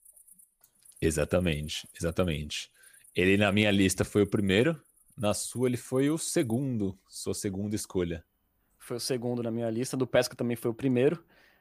Exatamente, exatamente. Ele na minha lista foi o primeiro, na sua ele foi o segundo, sua segunda escolha. Foi o segundo na minha lista, do Pesca também foi o primeiro.